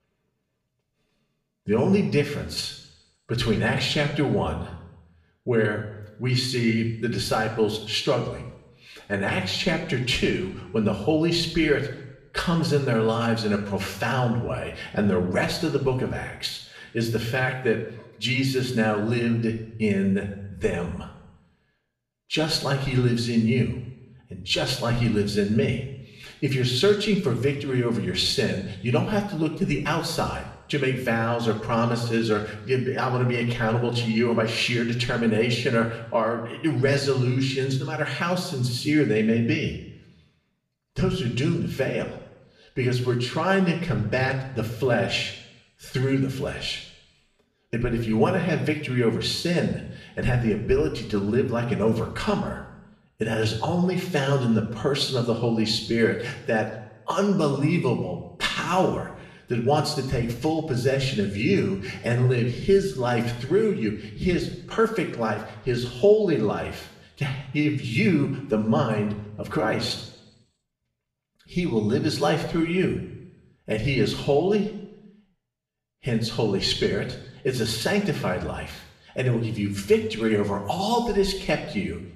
The only difference between Acts chapter 1, where we see the disciples struggling, and Acts chapter 2, when the Holy Spirit comes in their lives in a profound way, and the rest of the book of Acts is the fact that Jesus now lived in them, just like he lives in you. And just like he lives in me, if you're searching for victory over your sin, you don't have to look to the outside to make vows or promises or I want to be accountable to you or by sheer determination or, or resolutions, no matter how sincere they may be. Those are doomed to fail because we're trying to combat the flesh through the flesh. But if you want to have victory over sin and have the ability to live like an overcomer, it has only found in the person of the Holy Spirit that unbelievable power that wants to take full possession of you and live his life through you, his perfect life, his holy life to give you the mind of Christ. He will live his life through you. And he is holy, hence, Holy Spirit. It's a sanctified life. And it will give you victory over all that has kept you